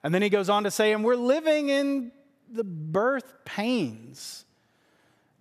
And then he goes on to say, and we're living in the birth pains.